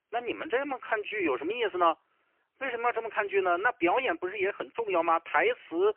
那你们这么看剧有什么意思呢？为什么要这么看剧呢？那表演不是也很重要吗？台词